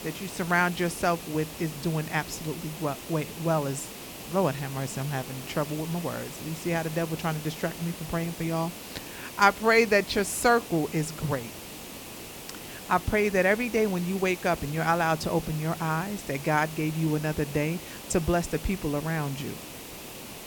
that you surround yourself with is doing absolutely well, well. As Lord have mercy, I'm having trouble with my words. You see how the devil trying to distract me from praying for y'all. I pray that your circle is great. I pray that every day when you wake up and you're allowed to open your eyes, that God gave you another day to bless the people around you.